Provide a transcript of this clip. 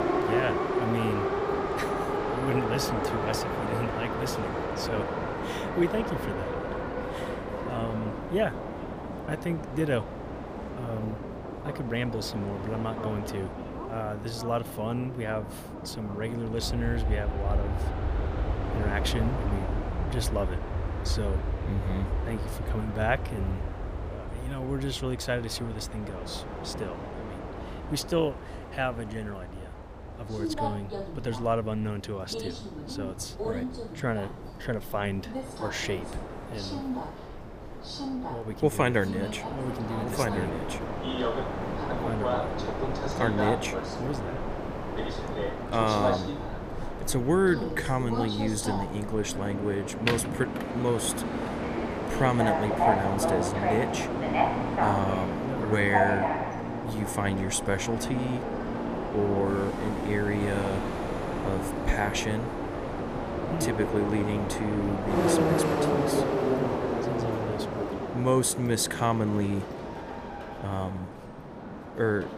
yeah i mean you wouldn't listen to us if you didn't like listening so we thank you for that Um. Yeah, I think ditto. Um, I could ramble some more, but I'm not going to. Uh, this is a lot of fun. We have some regular listeners. We have a lot of interaction, and we r- just love it. So mm-hmm. thank you for coming back. And uh, you know, we're just really excited to see where this thing goes. Still, I mean, we still have a general idea of where it's going, but there's a lot of unknown to us too. So it's right trying to trying to find our shape and. What we can we'll find with, our niche. What we can do. With we'll this find thing. our niche. Find our what? Our niche. What is that? Um, it's a word commonly used in the English language. Most pr- most prominently pronounced as niche. Um, Never. Where you find your specialty or an area of passion, hmm. typically leading to maybe some expertise. Hmm sounds like a nice word most miscommonly um, or